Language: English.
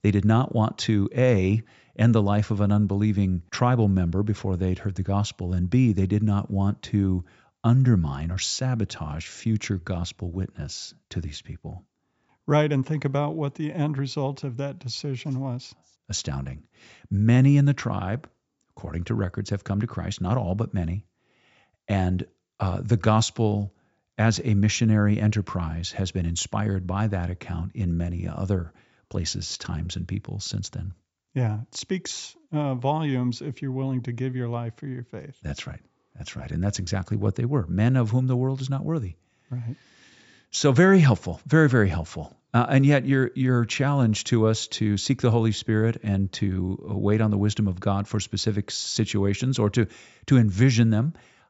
They did not want to, A, end the life of an unbelieving tribal member before they'd heard the gospel, and B, they did not want to undermine or sabotage future gospel witness to these people. Right, and think about what the end result of that decision was. Astounding. Many in the tribe, according to records, have come to Christ, not all, but many. And uh, the gospel as a missionary enterprise has been inspired by that account in many other places, times, and people since then. Yeah, it speaks uh, volumes if you're willing to give your life for your faith. That's right. That's right. And that's exactly what they were men of whom the world is not worthy. Right. So, very helpful. Very, very helpful. Uh, and yet your your challenge to us to seek the holy spirit and to wait on the wisdom of god for specific situations or to to envision them